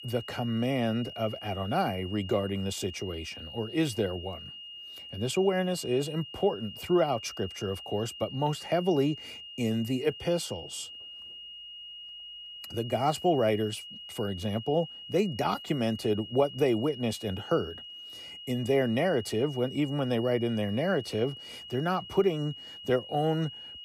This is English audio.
the command of Adonai regarding the situation, or is there one? And this awareness is important throughout Scripture, of course, but most heavily in the epistles. The gospel writers, for example, they documented what they witnessed and heard. In their narrative, when, even when they write in their narrative, they're not putting their own